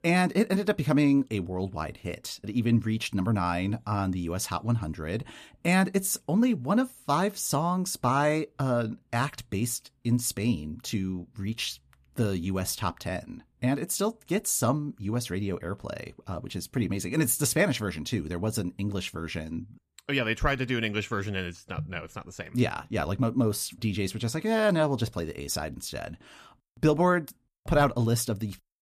and it ended up becoming a worldwide hit. It even reached number nine on the US Hot 100, and it's only one of five songs by an act based in Spain to reach the US top 10. And it still gets some US radio airplay, uh, which is pretty amazing. And it's the Spanish version, too. There was an English version. Oh, yeah. They tried to do an English version, and it's not, no, it's not the same. Yeah. Yeah. Like mo- most DJs were just like, eh, yeah, no, we'll just play the A side instead. Billboard put out a list of the